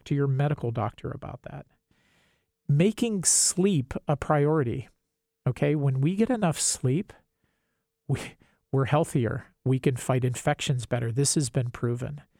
to your medical doctor about that making sleep a priority okay when we get enough sleep we, we're healthier we can fight infections better this has been proven